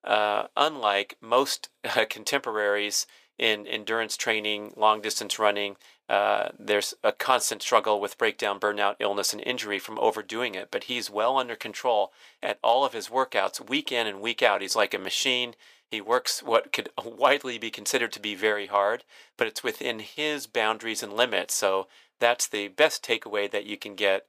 uh, unlike most uh, contemporaries in endurance training long distance running uh, there's a constant struggle with breakdown burnout illness and injury from overdoing it but he's well under control at all of his workouts week in and week out he's like a machine he works what could widely be considered to be very hard but it's within his boundaries and limits so that's the best takeaway that you can get